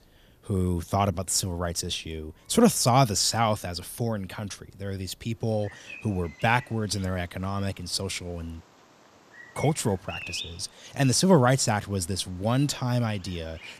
who thought about the civil rights issue sort of saw the South as a foreign country. There are these people who were backwards in their economic and social and cultural practices and the civil rights act was this one-time idea